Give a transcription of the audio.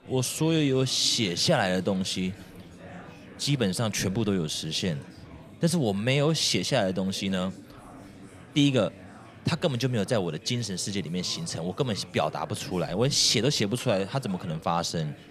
我所有有写下来的东西，基本上全部都有实现。但是我没有写下来的东西呢？第一个，它根本就没有在我的精神世界里面形成，我根本表达不出来，我写都写不出来，它怎么可能发生